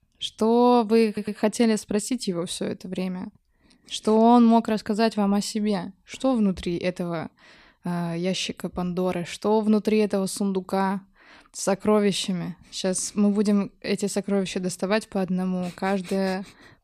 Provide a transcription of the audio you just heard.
Что вы хотели спросить его все это время? Что он мог рассказать вам о себе? Что внутри этого э, ящика Пандоры? Что внутри этого сундука? С сокровищами. Сейчас мы будем эти сокровища доставать по одному. Каждое